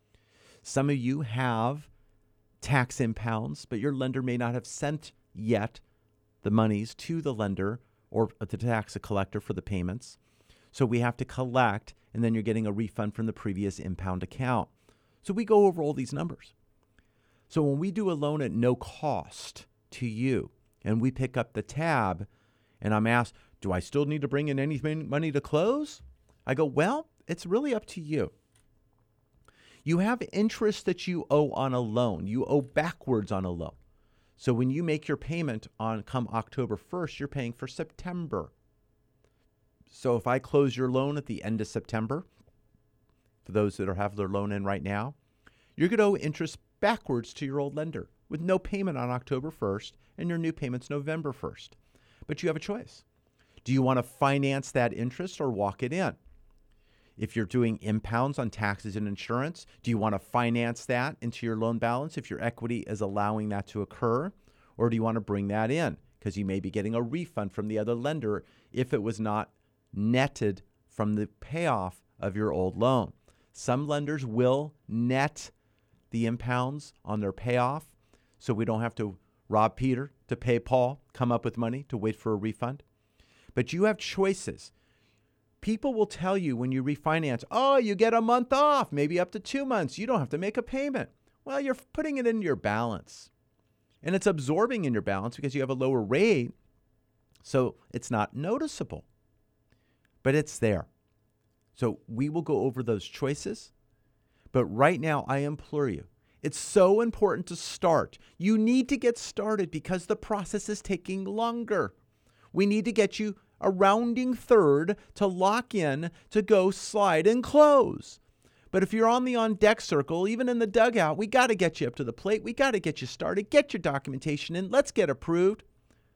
Some of you have Tax impounds, but your lender may not have sent yet the monies to the lender or to tax a collector for the payments. So we have to collect, and then you're getting a refund from the previous impound account. So we go over all these numbers. So when we do a loan at no cost to you, and we pick up the tab, and I'm asked, Do I still need to bring in any money to close? I go, Well, it's really up to you you have interest that you owe on a loan you owe backwards on a loan so when you make your payment on come october 1st you're paying for september so if i close your loan at the end of september for those that are have their loan in right now you're going to owe interest backwards to your old lender with no payment on october 1st and your new payments november 1st but you have a choice do you want to finance that interest or walk it in if you're doing impounds on taxes and insurance, do you want to finance that into your loan balance if your equity is allowing that to occur? Or do you want to bring that in? Because you may be getting a refund from the other lender if it was not netted from the payoff of your old loan. Some lenders will net the impounds on their payoff so we don't have to rob Peter to pay Paul, come up with money to wait for a refund. But you have choices. People will tell you when you refinance, "Oh, you get a month off, maybe up to 2 months, you don't have to make a payment." Well, you're putting it in your balance. And it's absorbing in your balance because you have a lower rate. So, it's not noticeable, but it's there. So, we will go over those choices, but right now I implore you, it's so important to start. You need to get started because the process is taking longer. We need to get you a rounding third to lock in to go slide and close but if you're on the on deck circle even in the dugout we got to get you up to the plate we got to get you started get your documentation in let's get approved.